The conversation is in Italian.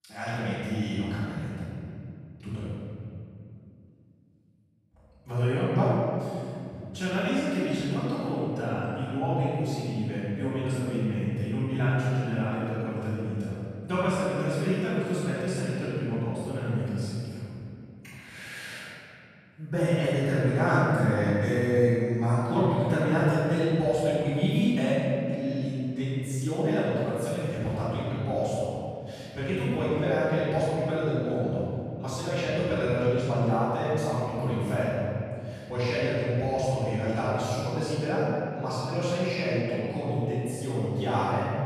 altrimenti non cambia niente. Tutto lì. Vado io? Vai? C'è Analisa che dice quanto conta il luogo in cui si vive più o meno stabilmente in un bilancio generale della qualità di vita. Dopo essermi trasferita a questo aspetto è salito al primo posto nella mia classifica. Beh, è determinante, eh, ma ancora più determinante del posto in cui vivi è l'intenzione e la motivazione che ti ha portato in quel posto. Perché tu puoi vivere anche nel posto più bello del mondo. Ma se lo hai scelto per le ragioni sbagliate, sarà un piccolo inferno. Puoi sceglierti un posto che in realtà nessuno desidera, ma se te lo sei scelto con intenzioni chiare,